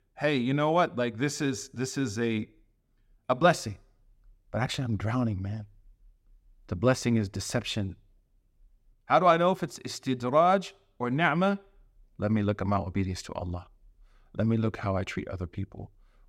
hey, you know what? Like this is this is a a blessing. But actually, I'm drowning, man. The blessing is deception. How do I know if it's istidraj or na'mah? Let me look at my obedience to Allah. Let me look how I treat other people.